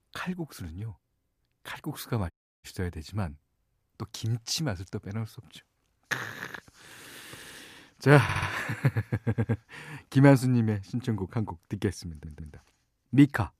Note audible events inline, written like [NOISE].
칼국수는요, 칼국수가 맛있어야 되지만 또 김치 맛을 또 빼놓을 수 없죠. 자 [LAUGHS] 김한수님의 신청곡한곡 듣겠습니다. 미카,